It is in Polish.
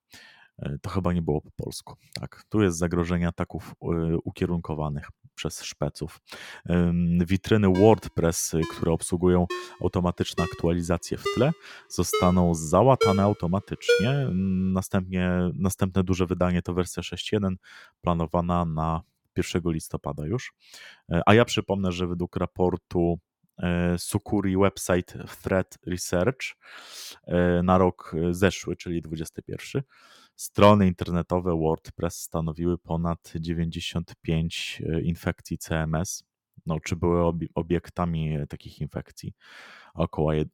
To chyba nie było po polsku. Tak. Tu jest zagrożenie ataków ukierunkowanych przez szpeców. Witryny WordPress, które obsługują automatyczne aktualizacje w tle, zostaną załatane automatycznie. Następnie, następne duże wydanie to wersja 6.1, planowana na 1 listopada już. A ja przypomnę, że według raportu Sukuri Website Threat Research na rok zeszły, czyli 21, Strony internetowe Wordpress stanowiły ponad 95 infekcji CMS, no, czy były obiektami takich infekcji.